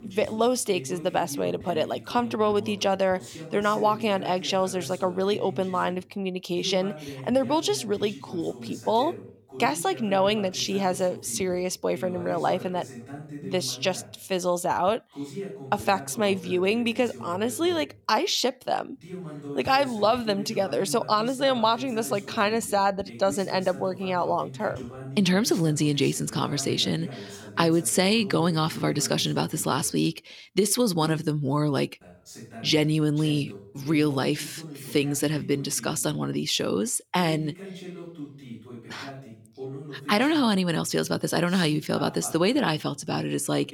low stakes is the best way to put it, like comfortable with each other. They're not walking on eggshells. There's like a really open line of communication, and they're both just really cool people. Guess like knowing that she has a serious boyfriend in real life and that this just fizzles out affects my viewing because honestly, like I ship them. Like I love them together. So honestly, I'm watching this like kind of sad that it doesn't end up working out long term. In terms of Lindsay and Jason's conversation, I would say, going off of our discussion about this last week, this was one of the more like genuinely real life things that have been discussed on one of these shows. And I don't know how anyone else feels about this. I don't know how you feel about this. The way that I felt about it is